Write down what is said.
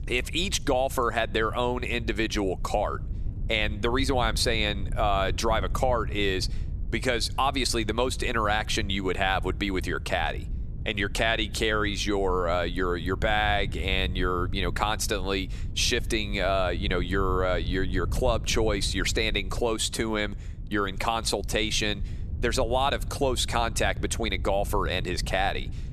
if each golfer had their own individual cart, and the reason why I'm saying uh, drive a cart is because obviously the most interaction you would have would be with your caddy. and your caddy carries your, uh, your, your bag and you're you know constantly shifting uh, you know your, uh, your, your club choice. You're standing close to him, you're in consultation. There's a lot of close contact between a golfer and his caddy.